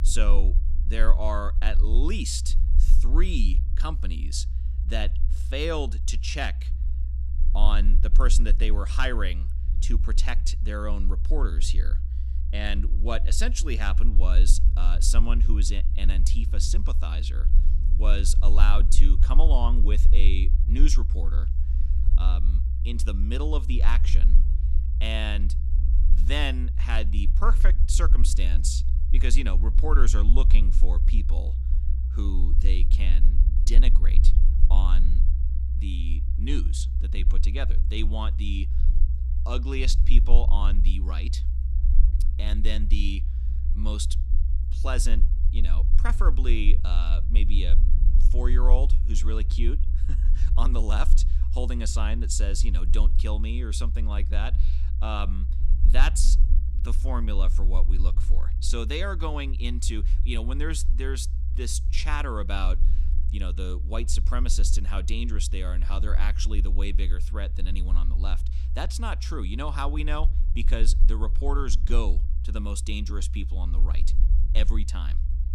So there are at least three companies. That failed to check on the person that they were hiring to protect their own reporters here. And what essentially happened was uh, someone who is an Antifa sympathizer was allowed to come along with a news reporter um, into the middle of the action and then had the perfect circumstance, because, you know, reporters are looking for people who they can denigrate on the news that they put together they want the ugliest people on the right and then the most pleasant you know preferably uh, maybe a four-year-old who's really cute on the left holding a sign that says you know don't kill me or something like that um, that's the formula for what we look for so they are going into you know when there's there's this chatter about you know the white supremacists and how dangerous they are, and how they're actually the way bigger threat than anyone on the left. That's not true. You know how we know because the reporters go to the most dangerous people on the right every time.